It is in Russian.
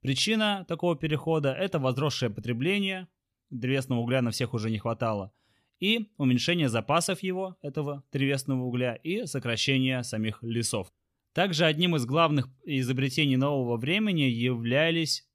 Причина такого перехода ⁇ это возросшее потребление древесного угля на всех уже не хватало, и уменьшение запасов его, этого древесного угля, и сокращение самих лесов. Также одним из главных изобретений нового времени являлись